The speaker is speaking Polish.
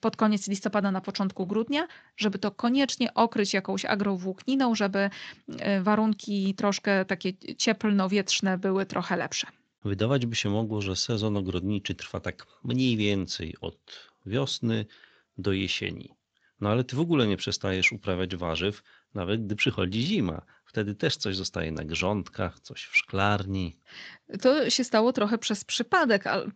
pod koniec listopada, na początku grudnia, żeby to koniecznie okryć jakąś agrowłókniną, żeby warunki troszkę takie cieplnowietrzne były trochę lepsze. Wydawać by się mogło, że sezon ogrodniczy trwa tak mniej więcej od wiosny do jesieni. No ale ty w ogóle nie przestajesz uprawiać warzyw, nawet gdy przychodzi zima, wtedy też coś zostaje na grządkach, coś w szklarni. To się stało trochę przez przypadek, ale